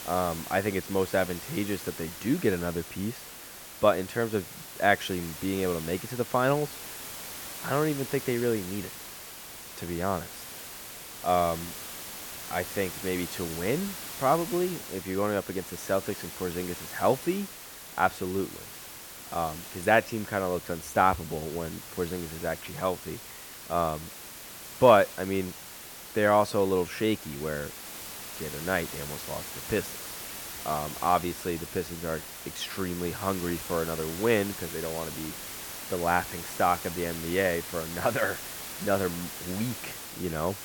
Um, I think it's most advantageous that they do get another piece. But in terms of actually being able to make it to the finals, I don't even think they really need it, to be honest. Um, I think maybe to win, probably. If you're going up against the Celtics and Porzingis is healthy, absolutely. Because um, that team kind of looks unstoppable when Porzingis is actually healthy. Um, but, I mean, they're also a little shaky, where the other night they almost lost to the Pistons. Um, obviously, the Pistons are extremely hungry for another win because they don't want to be the laughing stock of the NBA for another another week, you know.